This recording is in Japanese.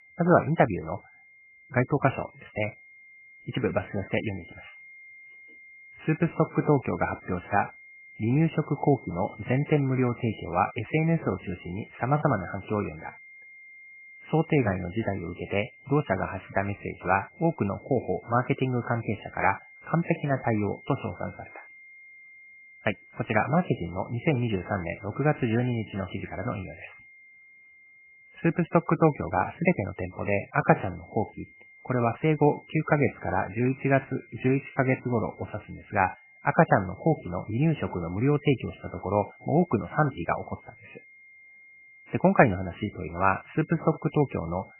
まずはインタビューの該当箇所ですね。一部抜粋をして読んでいきます。スープストック東京が発表した離乳食後期の全店無料提供は SNS を中心に様々な反響を呼んだ。想定外の事態を受けて同社が発したメッセージは多くの広報、マーケティング関係者から完璧な対応と称賛された。はい、こちらマーケジンの2023年6月12日の記事からの引用です。スープストック東京が全ての店舗で赤ちゃんの後期、これは生後9ヶ月から11月、11ヶ月頃を指すんですが、赤ちゃんの後期の離乳食の無料提供をしたところ、もう多くの賛否が起こったんです。で、今回の話というのは、スープストック東京の